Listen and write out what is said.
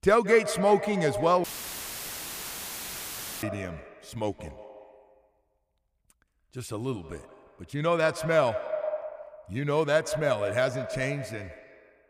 Tailgate smoking, as well stadium smoking, just a little bit. But you know that smell, you know that smell. It hasn't changed in